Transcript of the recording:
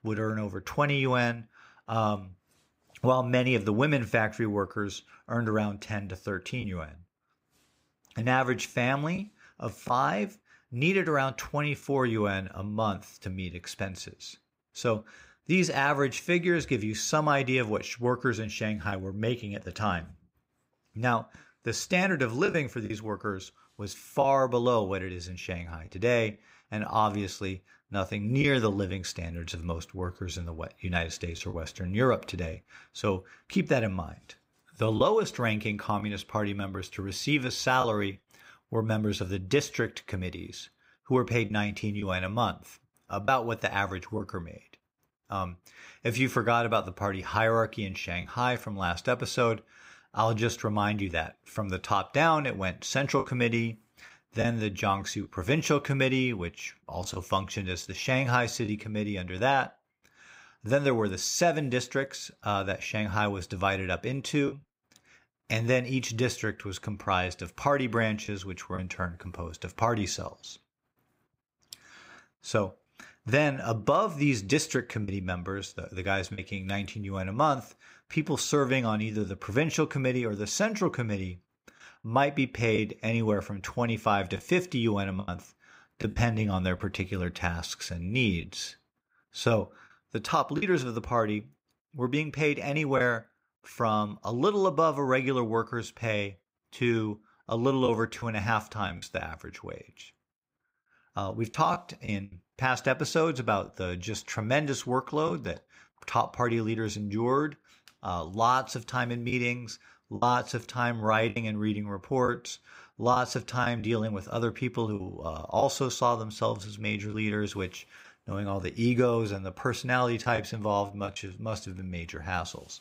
would earn over 20 yuan, um, while many of the women factory workers earned around 10 to 13 yuan. An average family of five needed around 24 yuan a month to meet expenses. So these average figures give you some idea of what workers in Shanghai were making at the time. Now, the standard of living for these workers was far below what it is in Shanghai today, and obviously nothing near the living standards of most workers in the United States or Western Europe today. So keep that in mind. The lowest ranking Communist Party members to receive a salary were members of the district committees who were paid 19 yuan a month. About what the average worker made. Um, if you forgot about the party hierarchy in Shanghai from last episode, I'll just remind you that from the top down it went Central Committee, then the Jiangsu Provincial Committee, which also functioned as the Shanghai City Committee under that. Then there were the seven districts uh, that Shanghai was divided up into, and then each district was comprised of party branches, which were in turn composed of party cells. So, then above these district committee members, the, the guys making 19 yuan a month, people serving on either the provincial committee or the central committee might be paid anywhere from 25 to 50 yuan a month, depending on their particular tasks and needs. So the top leaders of the party were being paid anywhere from a little above a regular worker's pay to a little over two and a half times the average wage. Uh, we've talked in past episodes about the just tremendous workload that top party leaders endured. Uh, lots of time in meetings, lots of time writing and reading reports, lots of time dealing with other people who uh, also saw themselves as major leaders, which, knowing all the egos and the personality types involved, much has, must have been major hassles.